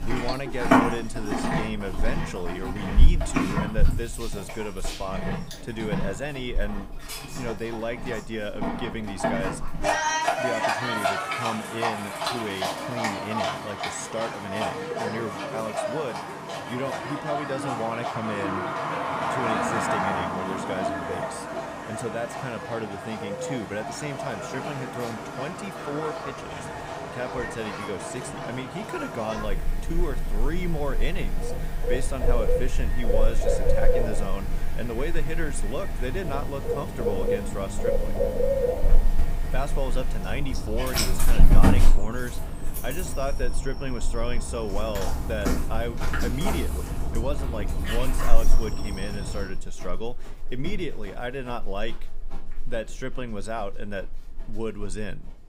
we want to get wood into this game eventually or we need to and that this was as good of a spot to do it as any and you know they like the idea of giving these guys the opportunity to come in to a clean inning, like the start of an inning. When you're Alex Wood, you don't, he probably doesn't want to come in to an existing inning where there's guys on base. And so that's kind of part of the thinking too. But at the same time, Stripling had thrown 24 pitches and Capler had said he could go 60. I mean, he could have gone like two or three more innings based on how efficient he was just attacking the zone and the way the hitters looked. They did not look comfortable against Ross Stripling. Fastball was up to 94. He was kind of dotting corners. I just thought that Stripling was throwing so well that I immediately, it wasn't like once Alex Wood came in and started to struggle. Immediately, I did not like that Stripling was out and that Wood was in